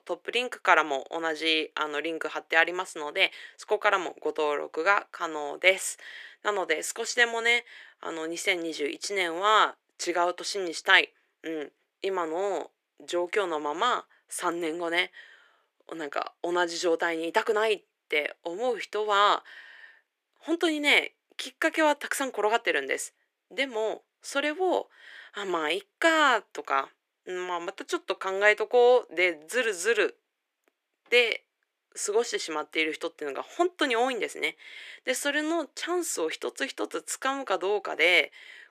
トップリンクからも同じあのリンク貼ってありますのでそこからもご登録が可能ですなので少しでもねあの2021年は違う年にしたいうん今の状況のまま3年後ねなんか同じ状態にいたくないって思う人は本当にねきっかけはたくさん転がってるんです。でもそれをまあまあいっかとか、まあまたちょっと考えとこうで、ずるずるで過ごしてしまっている人っていうのが本当に多いんですね。で、それのチャンスを一つ一つつかむかどうかで